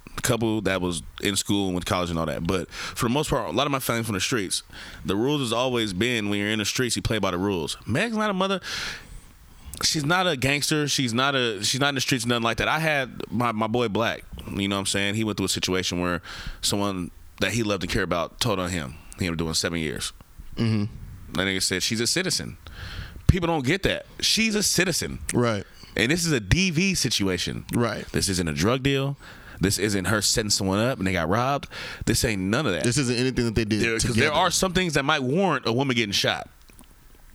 A couple that was in school and went to college and all that, but for the most part, a lot of my family from the streets. The rules has always been when you're in the streets, you play by the rules. Man's not a mother. She's not a gangster. She's not a. She's not in the streets. Nothing like that. I had my, my boy Black. You know what I'm saying he went through a situation where someone that he loved and cared about told on him. He ended up doing seven years. Mm-hmm. That nigga said she's a citizen. People don't get that. She's a citizen. Right. And this is a DV situation. Right. This isn't a drug deal. This isn't her setting someone up and they got robbed. This ain't none of that. This isn't anything that they did because there, there are some things that might warrant a woman getting shot.